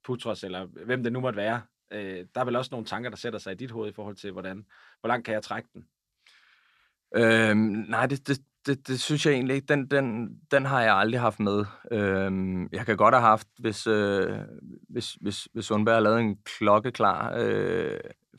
Putros, eller hvem det nu måtte være, der er vel også nogle tanker, der sætter sig i dit hoved i forhold til, hvordan, hvor langt kan jeg trække den? Øhm, nej, det, det, det, det synes jeg egentlig ikke. Den, den, den har jeg aldrig haft med. Øhm, jeg kan godt have haft, hvis, øh, hvis, hvis, hvis Sundberg har lavet en klokke klokkeklar